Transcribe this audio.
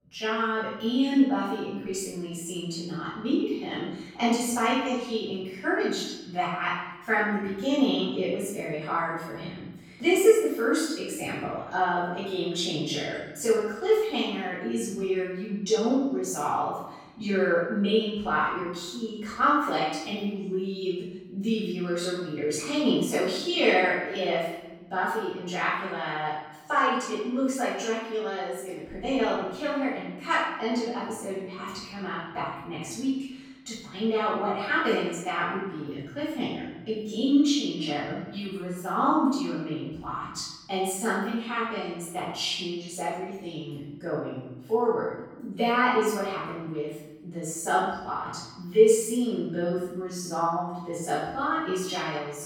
job, and Buffy increasingly seemed to not need him. And despite that, he encouraged that. From the beginning, it was very hard for him. This is the first example of a game changer. So, a cliffhanger is where you don't resolve your main plot, your key conflict, and you leave the viewers or readers hanging. So, here, if buffy and dracula fight it looks like dracula is going to prevail and kill her and cut end of episode you have to come out back next week to find out what happens that would be a cliffhanger a game changer you've resolved your main plot and something happens that changes everything going on Forward. That is what happened with the subplot. This scene both resolved the subplot. Is Giles